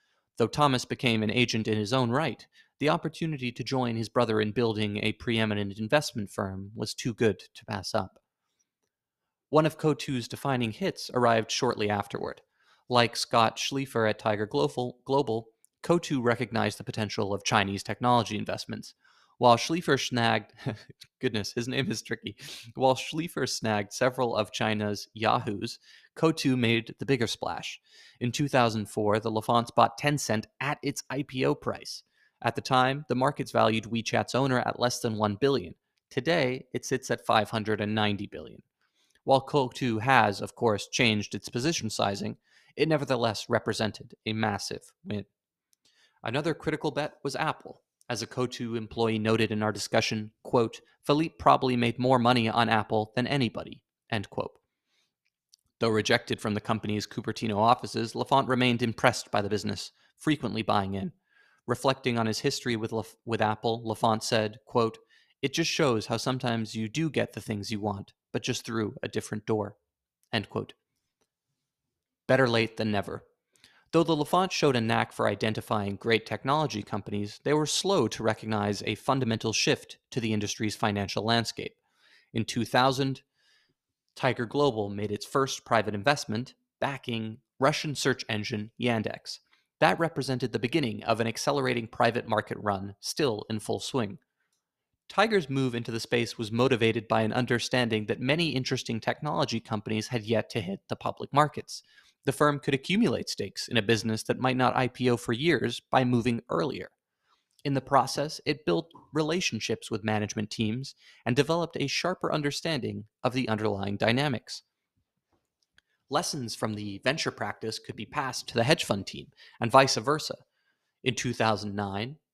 Though Thomas became an agent in his own right, the opportunity to join his brother in building a preeminent investment firm was too good to pass up. One of Kotu's defining hits arrived shortly afterward. Like Scott Schliefer at Tiger Global, Kotu recognized the potential of Chinese technology investments while schliefer snagged goodness his name is tricky while schliefer snagged several of china's yahoo's kotu made the bigger splash in 2004 the LaFonts bought Tencent at its ipo price at the time the markets valued wechat's owner at less than one billion today it sits at 590 billion while kotu has of course changed its position sizing it nevertheless represented a massive win another critical bet was apple as a koto employee noted in our discussion quote philippe probably made more money on apple than anybody end quote though rejected from the company's cupertino offices lafont remained impressed by the business frequently buying in reflecting on his history with, Lef- with apple lafont said quote it just shows how sometimes you do get the things you want but just through a different door end quote better late than never. Though the Lafont showed a knack for identifying great technology companies, they were slow to recognize a fundamental shift to the industry's financial landscape. In 2000, Tiger Global made its first private investment, backing Russian search engine Yandex. That represented the beginning of an accelerating private market run still in full swing. Tiger's move into the space was motivated by an understanding that many interesting technology companies had yet to hit the public markets. The firm could accumulate stakes in a business that might not IPO for years by moving earlier. In the process, it built relationships with management teams and developed a sharper understanding of the underlying dynamics. Lessons from the venture practice could be passed to the hedge fund team and vice versa. In